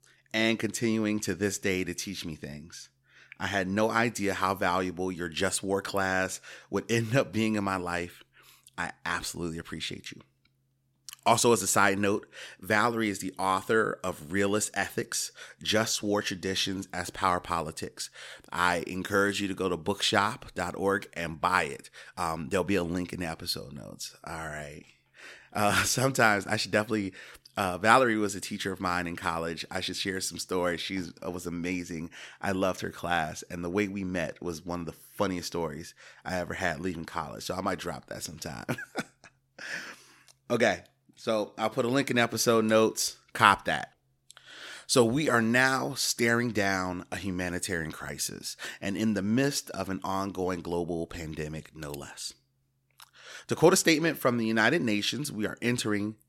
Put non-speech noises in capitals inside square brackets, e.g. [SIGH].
and continuing to this day to teach me things. I had no idea how valuable your Just War class would end up being in my life. I absolutely appreciate you. Also, as a side note, Valerie is the author of Realist Ethics Just Swore Traditions as Power Politics. I encourage you to go to bookshop.org and buy it. Um, there'll be a link in the episode notes. All right. Uh, sometimes I should definitely. Uh, Valerie was a teacher of mine in college. I should share some stories. She uh, was amazing. I loved her class. And the way we met was one of the funniest stories I ever had leaving college. So I might drop that sometime. [LAUGHS] okay so i'll put a link in episode notes cop that so we are now staring down a humanitarian crisis and in the midst of an ongoing global pandemic no less to quote a statement from the united nations we are entering